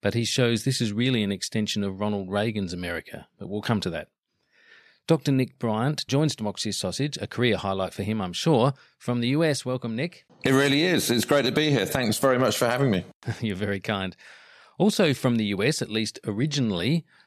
but he shows this is really an extension of Ronald Reagan's America but we'll come to that Dr Nick Bryant joins Democracy Sausage a career highlight for him I'm sure from the US welcome Nick it really is. It's great to be here. Thanks very much for having me. You're very kind. Also from the US, at least originally